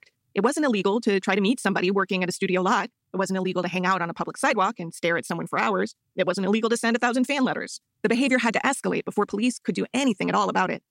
it wasn't illegal to try to meet somebody working at a studio lot it wasn't illegal to hang out on a public sidewalk and stare at someone for hours it wasn't illegal to send a thousand fan letters the behavior had to escalate before police could do anything at all about it